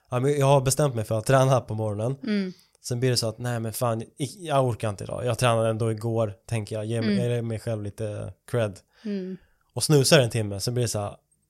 jag har bestämt mig för att träna här på morgonen mm. sen blir det så att nej men fan jag orkar inte idag jag tränade ändå igår tänker jag, ge mig, jag mig själv lite cred mm. och snusar en timme sen blir det så här